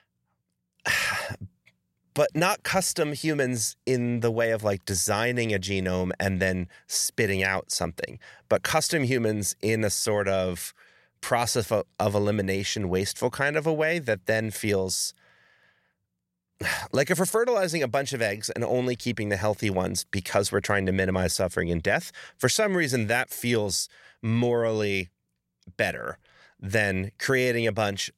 but not custom humans in the way of like designing a genome and then spitting out something, but custom humans in a sort of process of elimination, wasteful kind of a way that then feels like if we're fertilizing a bunch of eggs and only keeping the healthy ones because we're trying to minimize suffering and death, for some reason that feels morally better than creating a bunch